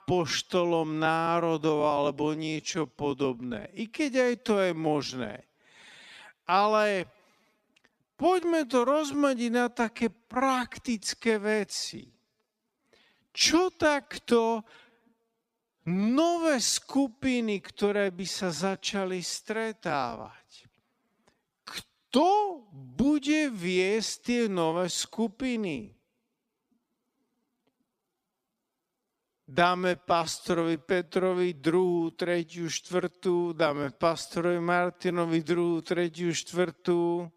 národov alebo niečo podobné. I keď aj to je možné. Ale poďme to rozmaďiť na také praktické veci. Čo takto nové skupiny, ktoré by sa začali stretávať? Kto bude viesť tie nové skupiny? Dáme pastorovi Petrovi druhú, tretiu, štvrtú. Dáme pastorovi Martinovi druhú, tretiu, štvrtú.